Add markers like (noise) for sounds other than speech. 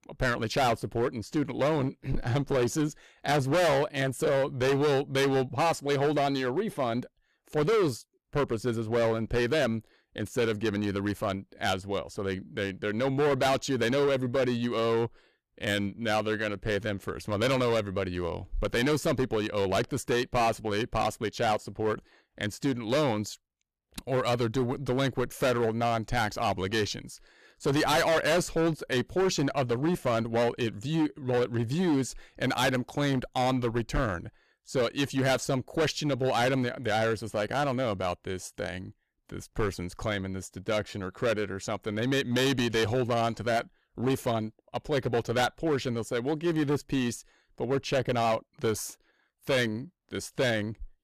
apparently child support and student loan (laughs) places as well. And so they will they will possibly hold on to your refund for those purposes as well and pay them instead of giving you the refund as well. So they, they, they know more about you. They know everybody you owe. And now they're going to pay them first. Well, they don't know everybody you owe, but they know some people you owe, like the state, possibly possibly child support and student loans or other de- delinquent federal non-tax obligations so the irs holds a portion of the refund while it, view- while it reviews an item claimed on the return so if you have some questionable item the-, the irs is like i don't know about this thing this person's claiming this deduction or credit or something they may maybe they hold on to that refund applicable to that portion they'll say we'll give you this piece but we're checking out this thing this thing